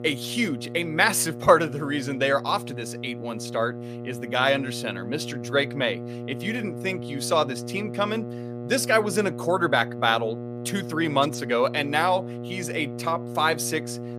a huge, a massive part of the reason they are off to this 8 1 start is the guy under center, Mr. Drake May. If you didn't think you saw this team coming, this guy was in a quarterback battle two, three months ago, and now he's a top five, six